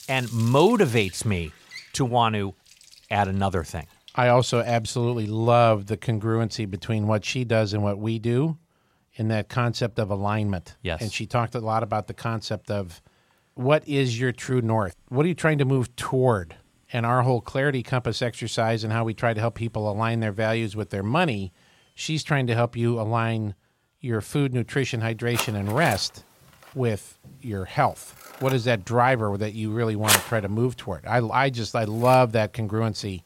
and motivates me. To want to add another thing. I also absolutely love the congruency between what she does and what we do in that concept of alignment. Yes. And she talked a lot about the concept of what is your true north? What are you trying to move toward? And our whole clarity compass exercise and how we try to help people align their values with their money, she's trying to help you align your food, nutrition, hydration, and rest with your health. What is that driver that you really want to try to move toward? I, I just, I love that congruency